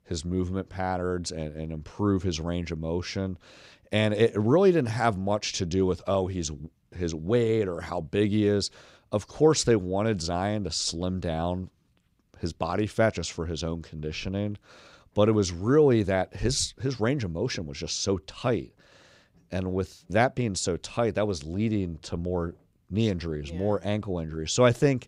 his movement patterns and, and improve his range of motion and it really didn't have much to do with oh he's his weight or how big he is of course they wanted zion to slim down his body fat, just for his own conditioning, but it was really that his his range of motion was just so tight, and with that being so tight, that was leading to more knee injuries, yeah. more ankle injuries. So I think,